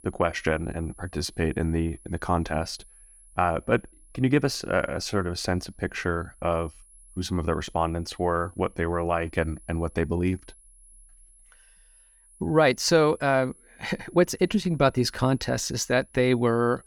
the question and participate in the in the contest uh, but can you give us a, a sort of sense of picture of who some of the respondents were what they were like and and what they believed right so uh, what's interesting about these contests is that they were uh,